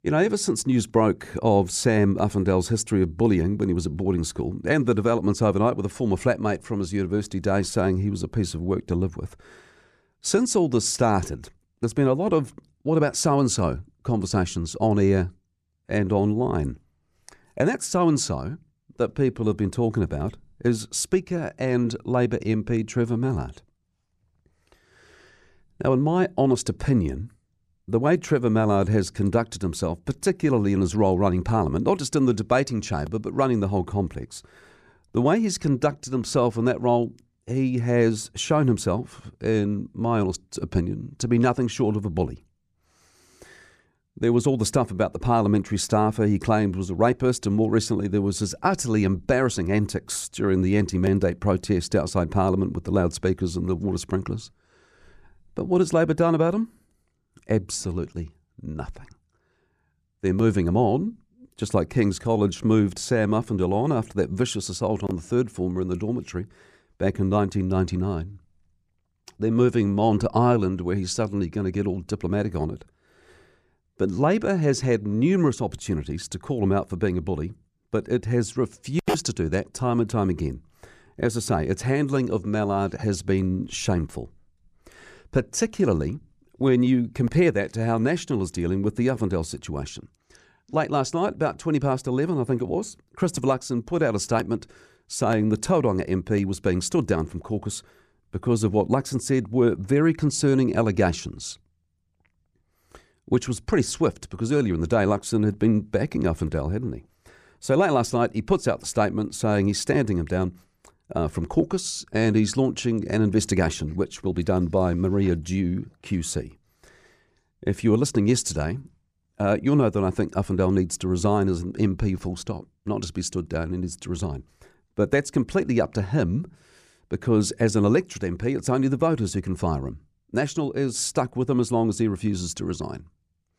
You know, ever since news broke of Sam Uffendell's history of bullying when he was at boarding school and the developments overnight with a former flatmate from his university days saying he was a piece of work to live with, since all this started, there's been a lot of what about so and so conversations on air and online. And that so and so that people have been talking about is Speaker and Labor MP Trevor Mallard. Now, in my honest opinion, the way Trevor Mallard has conducted himself, particularly in his role running Parliament, not just in the debating chamber, but running the whole complex, the way he's conducted himself in that role, he has shown himself, in my honest opinion, to be nothing short of a bully. There was all the stuff about the parliamentary staffer he claimed was a rapist, and more recently, there was his utterly embarrassing antics during the anti-mandate protest outside Parliament with the loudspeakers and the water sprinklers. But what has Labour done about him? Absolutely nothing. They're moving him on, just like King's College moved Sam Uffendell on after that vicious assault on the third former in the dormitory back in 1999. They're moving him on to Ireland, where he's suddenly going to get all diplomatic on it. But Labour has had numerous opportunities to call him out for being a bully, but it has refused to do that time and time again. As I say, its handling of Mallard has been shameful. Particularly when you compare that to how National is dealing with the Uffendale situation. Late last night, about 20 past 11, I think it was, Christopher Luxon put out a statement saying the Tauranga MP was being stood down from caucus because of what Luxon said were very concerning allegations. Which was pretty swift because earlier in the day, Luxon had been backing Uffendale, hadn't he? So late last night, he puts out the statement saying he's standing him down. Uh, from caucus, and he's launching an investigation which will be done by Maria Dew QC. If you were listening yesterday, uh, you'll know that I think Uffendale needs to resign as an MP, full stop, not just be stood down, and needs to resign. But that's completely up to him because, as an electorate MP, it's only the voters who can fire him. National is stuck with him as long as he refuses to resign.